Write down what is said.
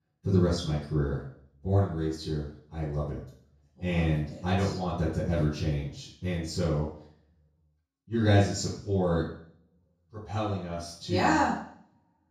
for the rest of my career. Born and raised here, I love it, love and it. I don't want that to ever change. And so, your guys's support propelling us to yeah.